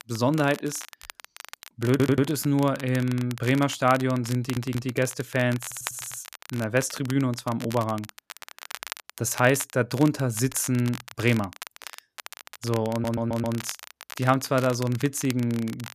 Besonderheit ist. Blöd ist nur, im Bremer Stadion sind die Gästefans in der Westtribüne und zwar im Oberrang. Das heißt, da drunter sitzen Bremer. So, und die haben zwar da so ein